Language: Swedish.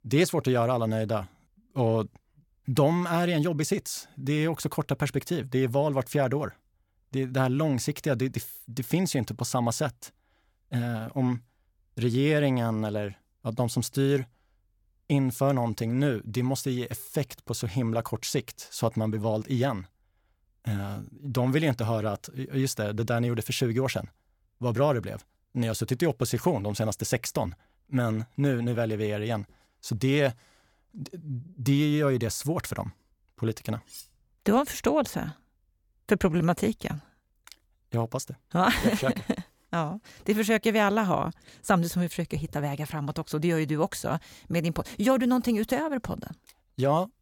Det är svårt att göra alla nöjda. Och de är i en jobbig sits. Det är också korta perspektiv. Det är val vart fjärde år. Det, det här långsiktiga, det, det, det finns ju inte på samma sätt. Eh, om regeringen eller ja, de som styr inför någonting nu, det måste ge effekt på så himla kort sikt så att man blir vald igen. Eh, de vill ju inte höra att, just det, det där ni gjorde för 20 år sedan, vad bra det blev. Ni har suttit i opposition de senaste 16, men nu, nu väljer vi er igen. Så det, det gör ju det svårt för dem politikerna. Du har en förståelse för problematiken? Jag hoppas det. Jag ja, det försöker vi alla ha. Samtidigt som vi försöker hitta vägar framåt också. Det gör ju du också med din podd. Gör du någonting utöver podden? Ja,